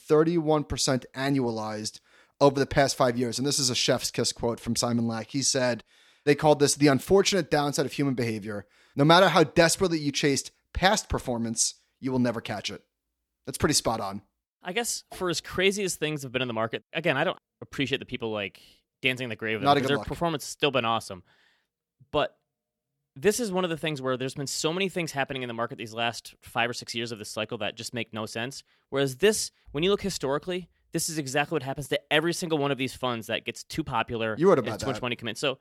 31% annualized over the past five years. And this is a chef's kiss quote from Simon Lack. He said they called this the unfortunate downside of human behavior. No matter how desperately you chased past performance, you will never catch it. That's pretty spot on. I guess for as crazy as things have been in the market, again, I don't appreciate the people like dancing the grave of Not them, a good because their luck. performance has still been awesome. But this is one of the things where there's been so many things happening in the market these last five or six years of this cycle that just make no sense. Whereas this, when you look historically, this is exactly what happens to every single one of these funds that gets too popular You much money come in.